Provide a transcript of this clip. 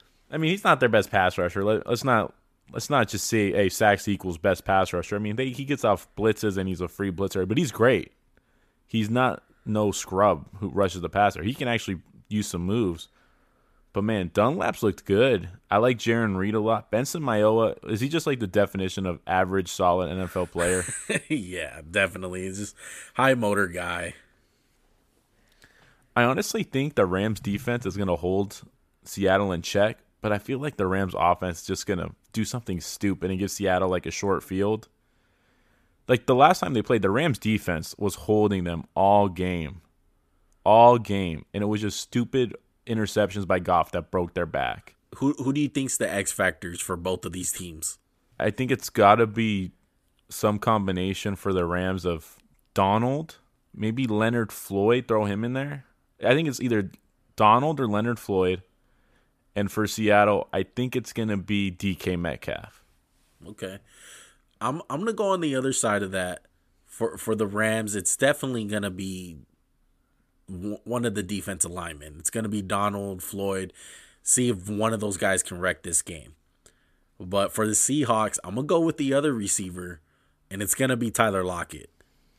I mean, he's not their best pass rusher. Let's not let's not just say a hey, sacks equals best pass rusher. I mean, they, he gets off blitzes and he's a free blitzer, but he's great. He's not no scrub who rushes the passer. He can actually use some moves, but man, Dunlap's looked good. I like Jaron Reed a lot. Benson Mayoa, is he just like the definition of average, solid NFL player? yeah, definitely. He's just high motor guy. I honestly think the Rams defense is going to hold Seattle in check, but I feel like the Rams offense is just going to do something stupid and give Seattle like a short field. Like the last time they played the Rams defense was holding them all game. All game and it was just stupid interceptions by Goff that broke their back. Who who do you think's the X-factors for both of these teams? I think it's got to be some combination for the Rams of Donald, maybe Leonard Floyd throw him in there. I think it's either Donald or Leonard Floyd. And for Seattle, I think it's going to be DK Metcalf. Okay. I'm, I'm going to go on the other side of that. For, for the Rams, it's definitely going to be w- one of the defensive linemen. It's going to be Donald, Floyd, see if one of those guys can wreck this game. But for the Seahawks, I'm going to go with the other receiver, and it's going to be Tyler